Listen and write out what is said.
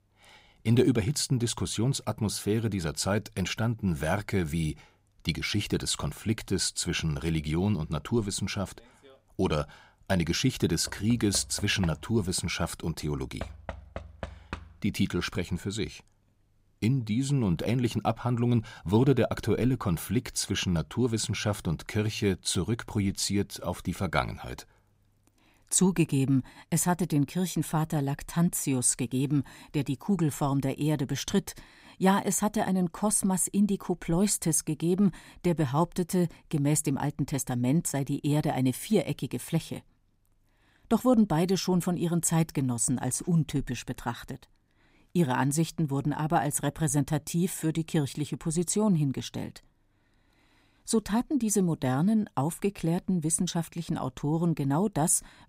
In der überhitzten Diskussionsatmosphäre dieser Zeit entstanden Werke wie Die Geschichte des Konfliktes zwischen Religion und Naturwissenschaft oder eine Geschichte des Krieges zwischen Naturwissenschaft und Theologie. Die Titel sprechen für sich. In diesen und ähnlichen Abhandlungen wurde der aktuelle Konflikt zwischen Naturwissenschaft und Kirche zurückprojiziert auf die Vergangenheit. Zugegeben, es hatte den Kirchenvater Lactantius gegeben, der die Kugelform der Erde bestritt. Ja, es hatte einen Cosmas Indicopleustes gegeben, der behauptete, gemäß dem Alten Testament sei die Erde eine viereckige Fläche. Doch wurden beide schon von ihren Zeitgenossen als untypisch betrachtet. Ihre Ansichten wurden aber als repräsentativ für die kirchliche Position hingestellt. So taten diese modernen, aufgeklärten wissenschaftlichen Autoren genau das,